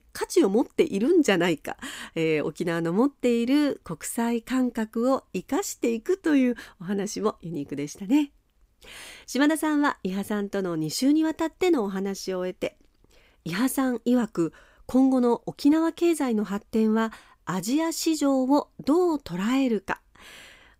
価値を持っているんじゃないか、えー、沖縄の持っている国際感覚を活かしていくというお話もユニークでしたね島田さんは伊波さんとの2週にわたってのお話を終えて伊波さん曰く今後の沖縄経済の発展はアジア市場をどう捉えるか